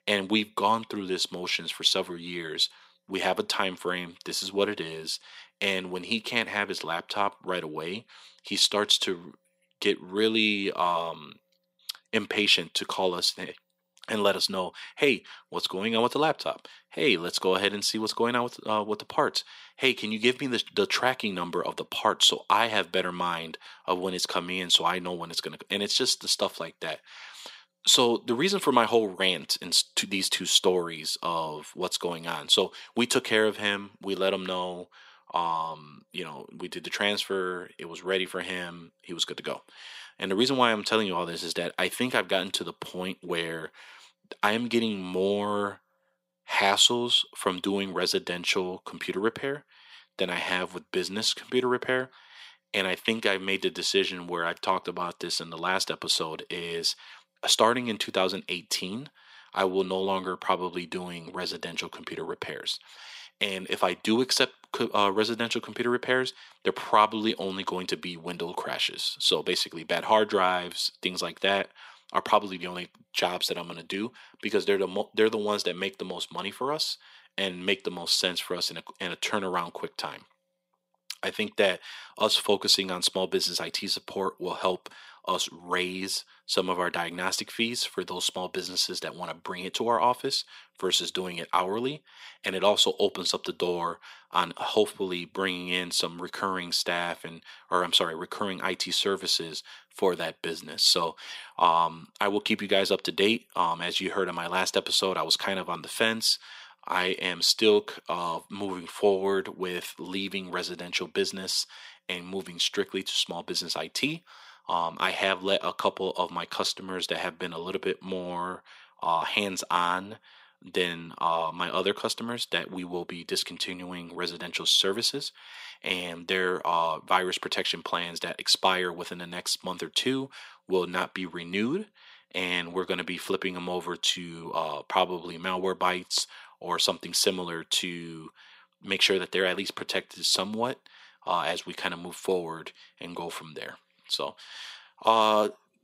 and we've gone through this motions for several years we have a time frame this is what it is and when he can't have his laptop right away he starts to get really um impatient to call us and let us know, hey, what's going on with the laptop? Hey, let's go ahead and see what's going on with uh, with the parts. Hey, can you give me the, the tracking number of the parts so I have better mind of when it's coming in, so I know when it's going to. And it's just the stuff like that. So the reason for my whole rant and to these two stories of what's going on. So we took care of him. We let him know, um, you know, we did the transfer. It was ready for him. He was good to go. And the reason why I'm telling you all this is that I think I've gotten to the point where I am getting more hassles from doing residential computer repair than I have with business computer repair. And I think I've made the decision where I've talked about this in the last episode is starting in 2018, I will no longer probably doing residential computer repairs. And if I do accept co- uh, residential computer repairs, they're probably only going to be window crashes. So basically bad hard drives, things like that. Are probably the only jobs that I'm going to do because they're the mo- they're the ones that make the most money for us and make the most sense for us in a in a turnaround quick time. I think that us focusing on small business IT support will help us raise some of our diagnostic fees for those small businesses that want to bring it to our office versus doing it hourly and it also opens up the door on hopefully bringing in some recurring staff and or i'm sorry recurring it services for that business so um, i will keep you guys up to date um, as you heard in my last episode i was kind of on the fence i am still uh, moving forward with leaving residential business and moving strictly to small business it um, I have let a couple of my customers that have been a little bit more uh, hands on than uh, my other customers that we will be discontinuing residential services and their uh, virus protection plans that expire within the next month or two will not be renewed. And we're going to be flipping them over to uh, probably malware bytes or something similar to make sure that they're at least protected somewhat uh, as we kind of move forward and go from there. So uh